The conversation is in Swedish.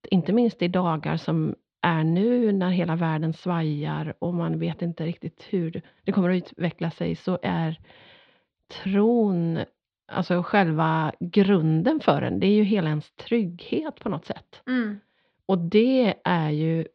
inte minst i dagar som är nu när hela världen svajar och man vet inte riktigt hur det kommer att utveckla sig, så är tron alltså själva grunden för en. Det är ju hela ens trygghet. På något sätt. Mm. Och det är ju,